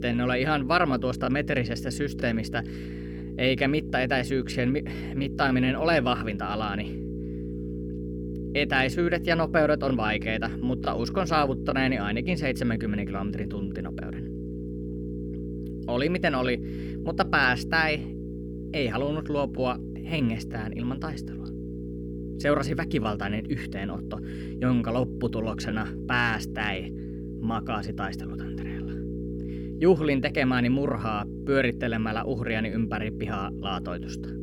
en ole ihan varma tuosta metrisestä systeemistä, eikä mitta mittaetäisyyksien mi- mittaaminen ole vahvinta alaani. Etäisyydet ja nopeudet on vaikeita, mutta uskon saavuttaneeni ainakin 70 km tuntinopeuden. Oli miten oli, mutta päästäi ei halunnut luopua hengestään ilman taistelua seurasi väkivaltainen yhteenotto, jonka lopputuloksena päästäi makasi taistelutantereella. Juhlin tekemääni murhaa pyörittelemällä uhriani ympäri pihaa laatoitusta.